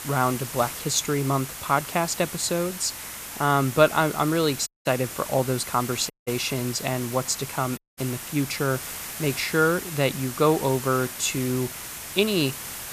round of black history month podcast episodes um, but i'm really excited for all those conversations and what's to come in the future make sure that you go over to any